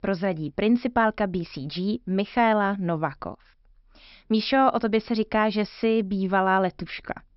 prozradí principálka BCG Michaela Novakov. Míšo, o tobě se říká, že si bývalá letuška.